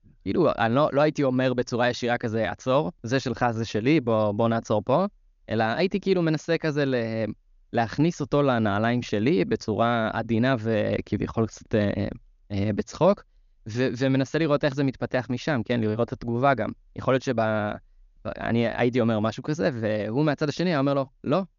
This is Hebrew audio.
כאילו אני לא הייתי אומר בצורה ישירה כזה עצור, זה שלך זה שלי בוא נעצור פה, אלא הייתי כאילו מנסה כזה להכניס אותו לנעליים שלי בצורה עדינה וכביכול קצת בצחוק, ומנסה לראות איך זה מתפתח משם, לראות את התגובה גם. יכול להיות שאני הייתי אומר משהו כזה והוא מהצד השני היה אומר לו לא.